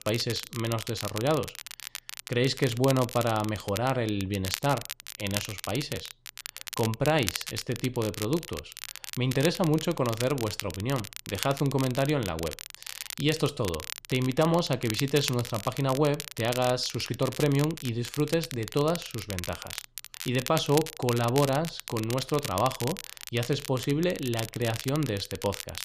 países menos desarrollados? ¿Creéis que es bueno para mejorar el bienestar en esos países? ¿Compráis este tipo de productos? Me interesa mucho conocer vuestra opinión. Dejad un comentario en la web. Y esto es todo. Te invitamos a que visites nuestra página web, te hagas suscriptor premium y disfrutes de todas sus ventajas. Y de paso, colaboras con nuestro trabajo y haces posible la creación de este